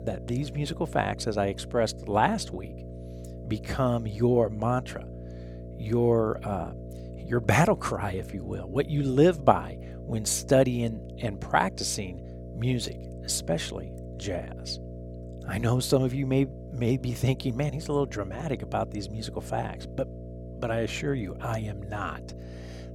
that these musical facts, as I expressed last week, Become your mantra, your, uh, your battle cry, if you will, what you live by when studying and practicing music, especially jazz. I know some of you may, may be thinking, man, he's a little dramatic about these musical facts, but but I assure you, I am not.